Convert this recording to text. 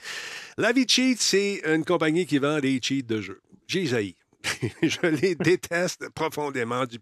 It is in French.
La vie de cheat, c'est une compagnie qui vend des cheats de jeu. J'ai Je les déteste profondément, du